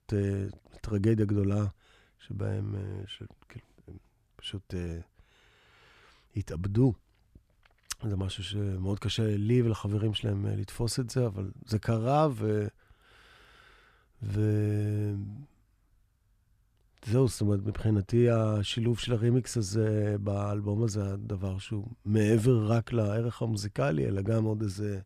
אה, טרגדיה גדולה, שבה הם, אה, ש... כאילו, הם פשוט אה, התאבדו. זה משהו שמאוד קשה לי ולחברים שלהם אה, לתפוס את זה, אבל זה קרה, ו... ו... זהו, זאת אומרת, מבחינתי השילוב של הרימיקס הזה באלבום הזה, הדבר שהוא מעבר רק לערך המוזיקלי, אלא גם עוד איזה,